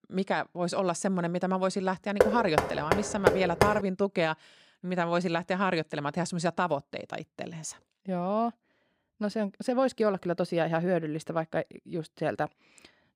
mikä voisi olla semmoinen, mitä mä voisin lähteä niin kuin harjoittelemaan, missä mä vielä tarvin tukea, mitä mä voisin lähteä harjoittelemaan, Tehdä semmoisia tavoitteita itsellensä. Joo no se, on, se voisikin olla kyllä tosiaan ihan hyödyllistä, vaikka just sieltä,